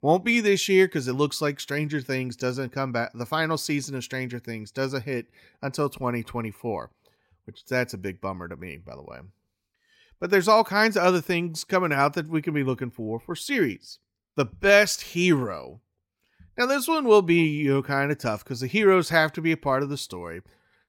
Won't be this year because it looks like Stranger Things doesn't come back. The final season of Stranger Things doesn't hit until 2024, which that's a big bummer to me, by the way. But there's all kinds of other things coming out that we can be looking for for series. The best hero. Now this one will be you know kind of tough because the heroes have to be a part of the story.